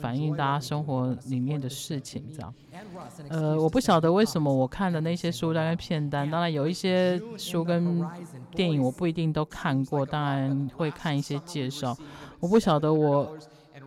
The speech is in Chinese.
反映大家生活里面的事情。这样，呃，我不晓得为什么我看的那些书单跟片单，当然有一些书跟。电影我不一定都看过，当然会看一些介绍。我不晓得我